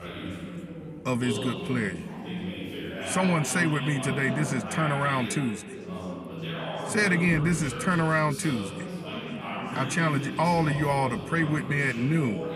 of His good pleasure. Someone say with me today, this is Turnaround Tuesday. Say it again. This is Turnaround Tuesday. I challenge all of you all to pray with me at noon.